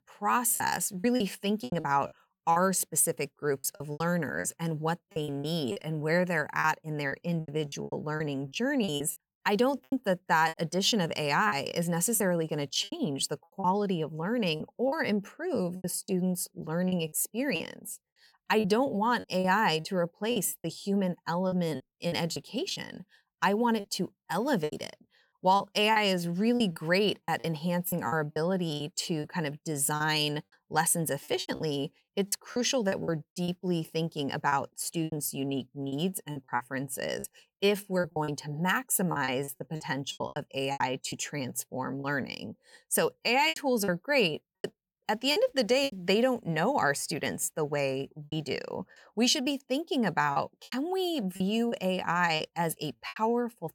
process, really thinking about are specific groups of learners and what they need and where they're at in their individual learning journeys i don't think that that addition of ai is necessarily going to change the quality of learning or improve the student's learning experience i don't want ai to replace the human element in education i want it to elevate it while AI is really great at enhancing our ability to kind of design lessons efficiently, it's crucial that we're deeply thinking about students' unique needs and preferences if we're going to maximize the potential of AI to transform learning. So AI tools are great, but at the end of the day, they don't know our students the way we do. We should be thinking about, can we view AI as a powerful